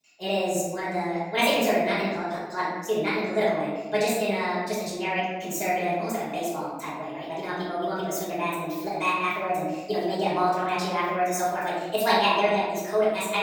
it is one of the when i say conservative not in a po- po- po- excuse me not in a political way but just in a just a generic conservative almost like a baseball type way right like you know how people we want people to swing their bats and then flip the bat afterwards and you know you may get a ball thrown at you afterwards and so forth like it's like that there are like, these code of